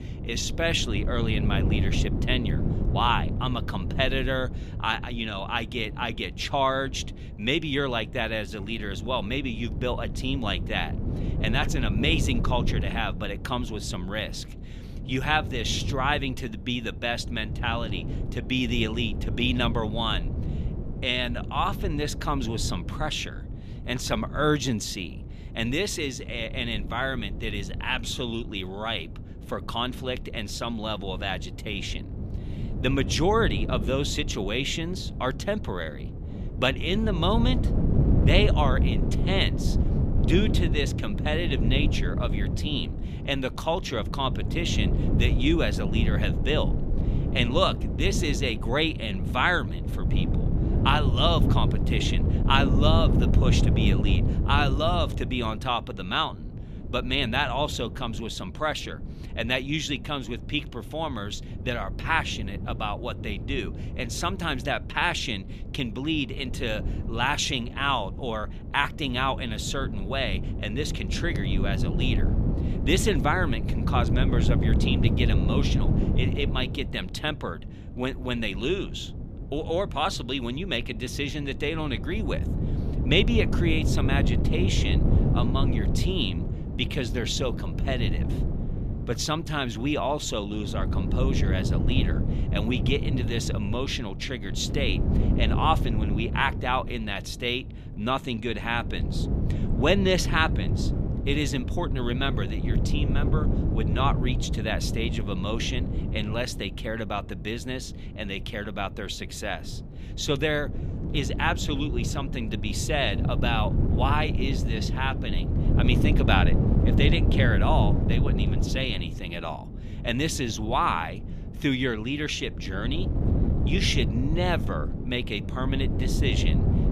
especially early in my leadership tenure. Why? I'm a competitor. I you know, I get I get charged. Maybe you're like that as a leader as well. Maybe you've built a team like that. And that's an amazing culture to have, but it comes with some risk. You have this striving to be the best mentality, to be the elite, to be number 1. And often this comes with some pressure and some urgency. And this is a, an environment that is absolutely ripe for conflict and some level of agitation. The majority of those situations are temporary, but in the moment, they are intense due to this competitive nature of your team and the culture of competition that you as a leader have built. And look, this is a great environment for people. I love competition. I love the push to be elite. I love to be on top of the mountain. But man, that also comes with some pressure. And that usually comes with peak performers that are passionate about what they do. And sometimes that passion can bleed into lashing out or acting out in a certain way. And this can trigger you as a leader. This environment can cause members of your team to get emotional, it, it might get them tempered when, when they lose. Or possibly when you make a decision that they don't agree with. Maybe it creates some agitation among your team because they're so competitive. But sometimes we also lose our composure as a leader and we get into this emotional triggered state. And often when we act out in that state, nothing good happens. When this happens, it is important to remember that your team member would not reach to that stage of emotion unless they cared about the business and they cared about their success. So there is absolutely something to be said about why is this happening. I mean think about it. If they didn't care at all, they wouldn't even say anything at all. And this is why through your leadership journey, you should never make a permanent decision